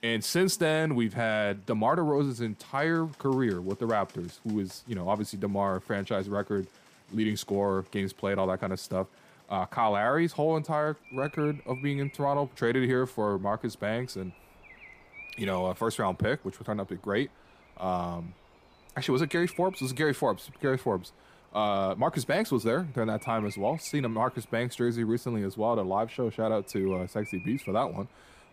and since then we've had Demar rose's entire career with the Raptors, who is you know obviously Demar franchise record, leading scorer, games played, all that kind of stuff. Uh, Kyle larry's whole entire record of being in Toronto traded here for Marcus Banks and, you know, a first round pick, which would turned out to be great. Um, actually, was it Gary Forbes? Was it Gary Forbes? Gary Forbes uh marcus banks was there during that time as well seen a marcus banks jersey recently as well a live show shout out to uh sexy beast for that one